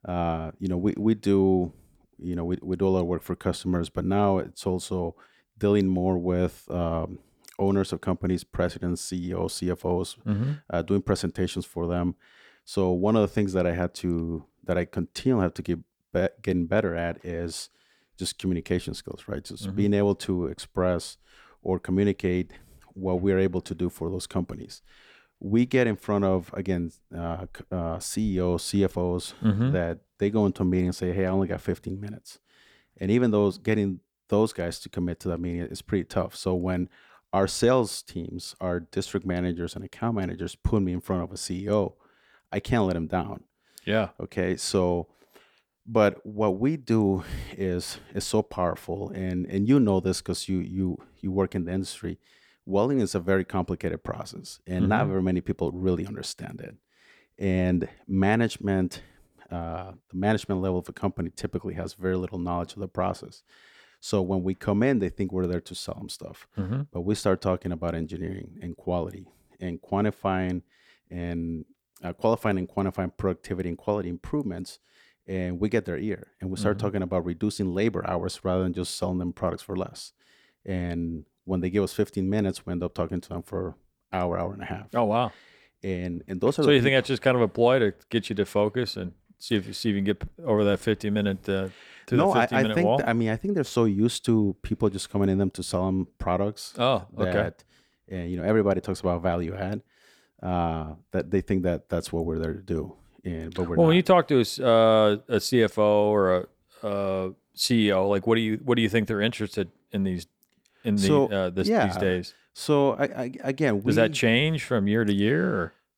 you know we we do you know we, we do a lot of work for customers but now it's also dealing more with um, owners of companies presidents CEOs CFOs mm-hmm. uh, doing presentations for them so one of the things that I had to that I continue have to keep getting better at is just communication skills right so mm-hmm. being able to express or communicate what mm-hmm. we're able to do for those companies we get in front of again uh, uh, ceos cfos mm-hmm. that they go into a meeting and say hey i only got 15 minutes and even those getting those guys to commit to that meeting is pretty tough so when our sales teams our district managers and account managers put me in front of a ceo i can't let him down yeah okay so but what we do is, is so powerful and, and you know this because you, you, you work in the industry welding is a very complicated process and mm-hmm. not very many people really understand it and management uh, the management level of a company typically has very little knowledge of the process so when we come in they think we're there to sell them stuff mm-hmm. but we start talking about engineering and quality and quantifying and, uh, qualifying and quantifying productivity and quality improvements and we get their ear, and we start mm-hmm. talking about reducing labor hours rather than just selling them products for less. And when they give us 15 minutes, we end up talking to them for hour, hour and a half. Oh wow! And and those so are so you people, think that's just kind of a ploy to get you to focus and see if you see if you can get over that 15 minute. Uh, to no, the 50 I, I minute think wall? I mean I think they're so used to people just coming in them to sell them products. Oh, okay. And uh, you know everybody talks about value add. Uh, that they think that that's what we're there to do. In, but we're well, not. when you talk to uh, a CFO or a uh, CEO, like what do you what do you think they're interested in these in the, so, uh, this, yeah. these days? So I, I, again, we, does that change from year to year?